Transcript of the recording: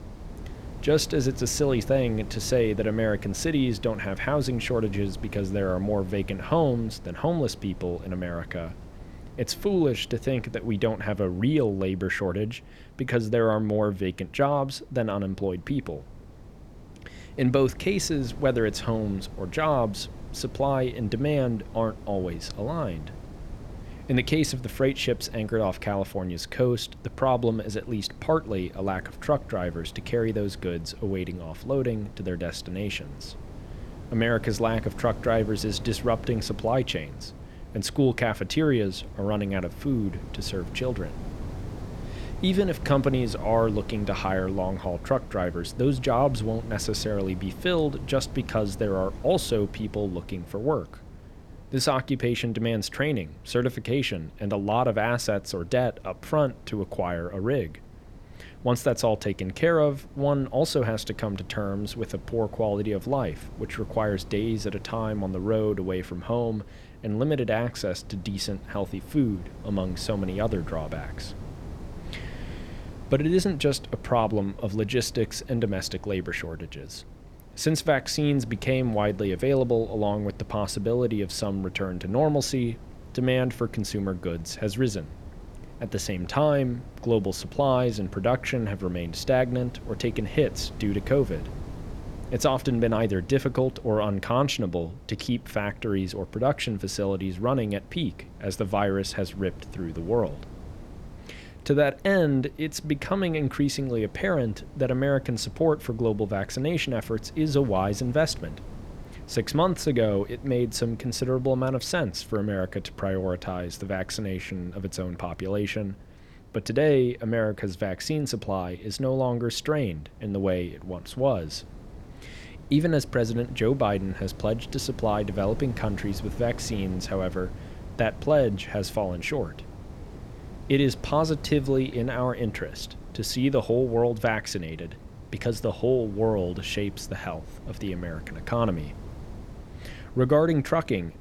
Just as it's a silly thing to say that American cities don't have housing shortages because there are more vacant homes than homeless people in America, it's foolish to think that we don't have a real labor shortage because there are more vacant jobs than unemployed people. In both cases, whether it's homes or jobs, supply and demand aren't always aligned. In the case of the freight ships anchored off California's coast, the problem is at least partly a lack of truck drivers to carry those goods awaiting offloading to their destinations. America's lack of truck drivers is disrupting supply chains, and school cafeterias are running out of food to serve children. Even if companies are looking to hire long haul truck drivers, those jobs won't necessarily be filled just because there are also people looking for work. This occupation demands training, certification, and a lot of assets or debt up front to acquire a rig. Once that's all taken care of, one also has to come to terms with a poor quality of life, which requires days at a time on the road away from home and limited access to decent, healthy food, among so many other drawbacks. But it isn't just a problem of logistics and domestic labor shortages. Since vaccines became widely available, along with the possibility of some return to normalcy, demand for consumer goods has risen. At the same time, global supplies and production have remained stagnant or taken hits due to COVID. It's often been either difficult or unconscionable to keep factories or production facilities running at peak as the virus has ripped through the world. To that end, it's becoming increasingly apparent that American support for global vaccination efforts is a wise investment. Six months ago, it made some considerable amount of sense for America to prioritize the vaccination of its own population. But today, America's vaccine supply is no longer strained in the way it once was. Even as President Joe Biden has pledged to supply developing countries with vaccines, however, that pledge has fallen short. It is positively in our interest to see the whole world vaccinated because the whole world shapes the health of the American economy. Regarding trucking,